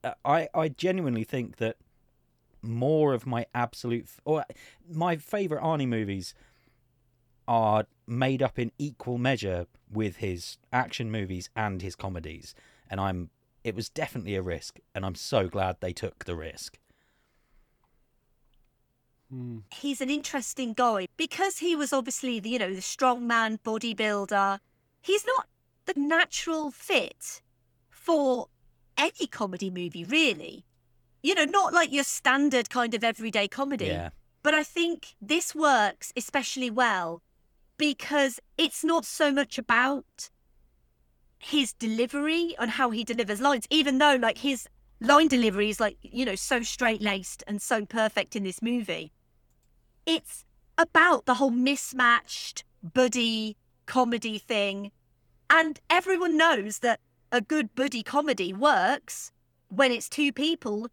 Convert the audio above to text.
i, I genuinely think that more of my absolute or my favorite arnie movies are made up in equal measure with his action movies and his comedies and i'm it was definitely a risk and I'm so glad they took the risk. He's an interesting guy because he was obviously the, you know the strong man bodybuilder. he's not the natural fit for any comedy movie really. you know not like your standard kind of everyday comedy yeah. but I think this works especially well because it's not so much about his delivery and how he delivers lines even though like his line delivery is like you know so straight laced and so perfect in this movie it's about the whole mismatched buddy comedy thing and everyone knows that a good buddy comedy works when it's two people